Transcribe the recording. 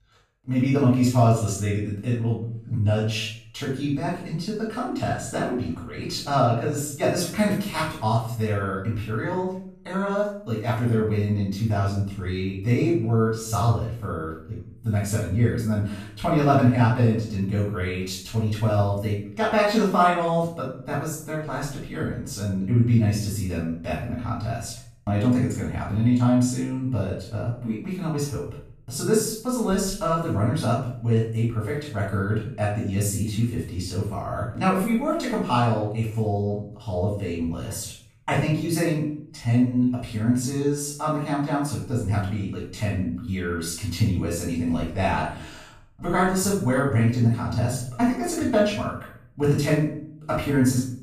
Maybe the monkey's paw is listening it, it will nudge turkey back into the contest that would be great because uh, yeah this kind of capped off their imperial era like after their win in 2003 they were solid for like the next seven years and then 2011 happened didn't go great 2012 they got back to the final but that was their last appearance and it would be nice to see them back in the contest i don't think it's going to happen anytime soon but uh, we, we can always hope so, this was a list of the runners up with a perfect record at the ESC 250 so far. Now, if we were to compile a full Hall of Fame list, I think using 10 appearances on the countdown, so it doesn't have to be like 10 years continuous, anything like that, regardless of where it ranked in the contest, I think that's a good benchmark. With the 10 appearances,